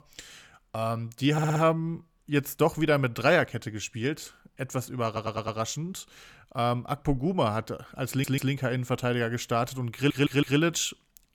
Ähm, die haben jetzt doch wieder mit Dreierkette gespielt, etwas überraschend. Ähm, Akpo Guma hat als linker Innenverteidiger gestartet und Grilic